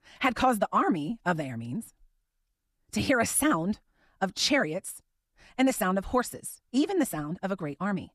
had caused the army of the Arameans to hear a sound of chariots and the sound of horses, even the sound of a great army.